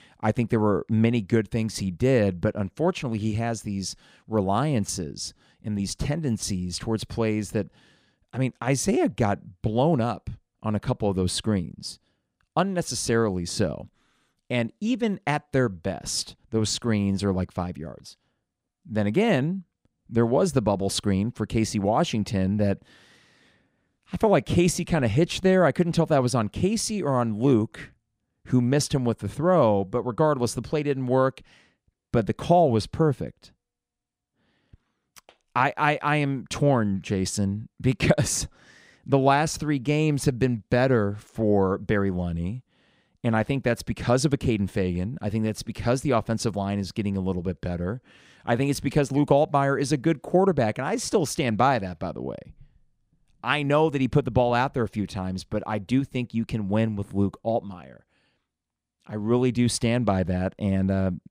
I think there were many good things he did, but unfortunately, he has these reliances. And these tendencies towards plays that, I mean, Isaiah got blown up on a couple of those screens, unnecessarily so. And even at their best, those screens are like five yards. Then again, there was the bubble screen for Casey Washington that I felt like Casey kind of hitched there. I couldn't tell if that was on Casey or on Luke, who missed him with the throw. But regardless, the play didn't work, but the call was perfect. I, I, I am torn, Jason, because the last three games have been better for Barry Lunny, and I think that's because of a Caden Fagan. I think that's because the offensive line is getting a little bit better. I think it's because Luke Altmyer is a good quarterback, and I still stand by that, by the way. I know that he put the ball out there a few times, but I do think you can win with Luke Altmyer. I really do stand by that, and uh,